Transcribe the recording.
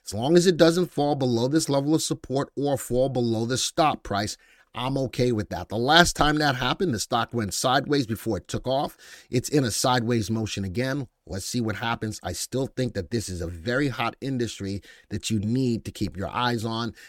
as long as it doesn't fall below this level of support or fall below the stock price i'm okay with that the last time that happened the stock went sideways before it took off it's in a sideways motion again let's see what happens i still think that this is a very hot industry that you need to keep your eyes on